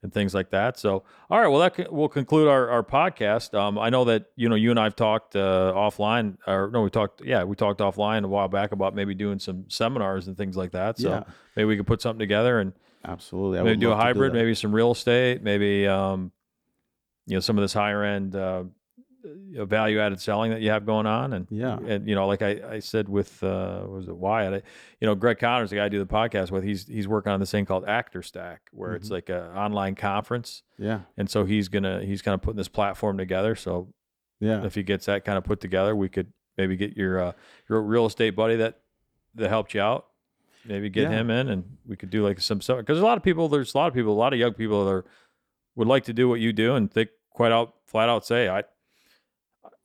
and things like that. So all right, well that co- will conclude our, our podcast. Um I know that, you know, you and I've talked uh, offline or no, we talked yeah, we talked offline a while back about maybe doing some seminars and things like that. So yeah. maybe we could put something together and Absolutely. Maybe do a hybrid, do maybe some real estate, maybe um you know, some of this higher end uh Value added selling that you have going on, and yeah, and you know, like I, I said with uh what was it why i you know, Greg Connor's the guy I do the podcast with. He's he's working on this thing called Actor Stack, where mm-hmm. it's like an online conference, yeah. And so he's gonna he's kind of putting this platform together. So yeah, if he gets that kind of put together, we could maybe get your uh, your real estate buddy that that helped you out, maybe get yeah. him in, and we could do like some stuff. Because a lot of people. There's a lot of people. A lot of young people that are would like to do what you do, and think quite out flat out say I.